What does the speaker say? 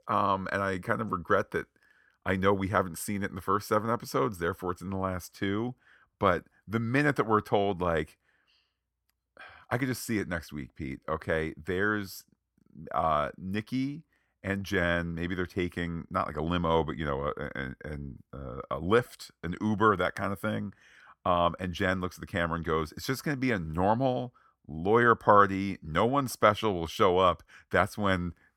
um, and I kind of regret that I know we haven't seen it in the first seven episodes. Therefore, it's in the last two. But the minute that we're told, like, I could just see it next week, Pete. Okay, there's uh nikki and jen maybe they're taking not like a limo but you know and a, a, a, a lift an uber that kind of thing um and jen looks at the camera and goes it's just going to be a normal lawyer party no one special will show up that's when